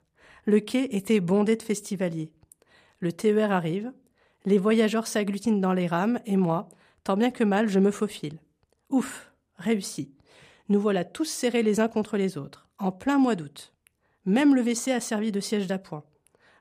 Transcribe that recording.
Le quai était bondé de festivaliers. Le TER arrive. Les voyageurs s'agglutinent dans les rames, et moi, tant bien que mal, je me faufile. Ouf! Réussi. Nous voilà tous serrés les uns contre les autres, en plein mois d'août. Même le WC a servi de siège d'appoint.